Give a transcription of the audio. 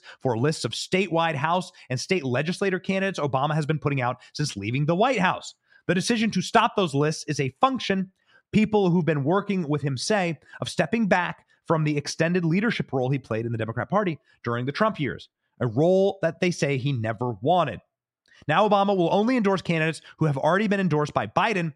for lists of statewide House and state legislator candidates Obama has been putting out since leaving the White House. The decision to stop those lists is a function. People who've been working with him say of stepping back from the extended leadership role he played in the Democrat Party during the Trump years. A role that they say he never wanted. Now Obama will only endorse candidates who have already been endorsed by Biden